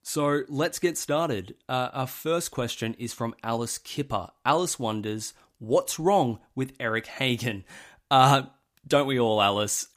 so let's get started uh, our first question is from alice kipper alice wonders what's wrong with eric hagen uh, don't we all, Alice?